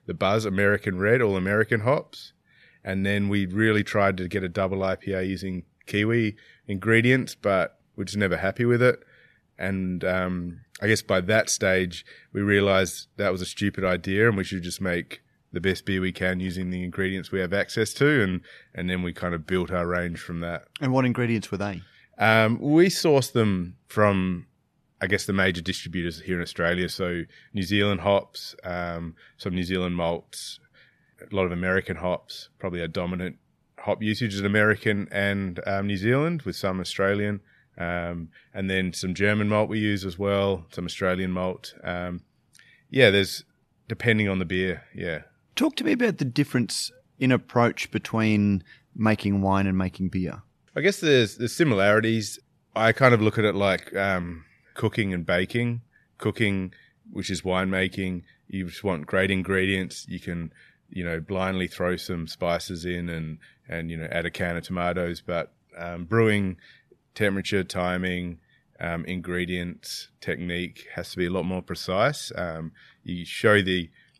The Buzz, American Red, all American hops. And then we really tried to get a double IPA using kiwi ingredients, but we're just never happy with it. And um, I guess by that stage, we realized that was a stupid idea and we should just make the best beer we can using the ingredients we have access to. And, and then we kind of built our range from that. And what ingredients were they? Um, we sourced them from, I guess, the major distributors here in Australia. So New Zealand hops, um, some New Zealand malts. A lot of American hops, probably a dominant hop usage is American and um, New Zealand, with some Australian. Um, and then some German malt we use as well, some Australian malt. Um, yeah, there's depending on the beer. Yeah. Talk to me about the difference in approach between making wine and making beer. I guess there's, there's similarities. I kind of look at it like um, cooking and baking. Cooking, which is winemaking, you just want great ingredients. You can. You know, blindly throw some spices in and, and, you know, add a can of tomatoes. But um, brewing, temperature, timing, um, ingredients, technique has to be a lot more precise. Um, you show the,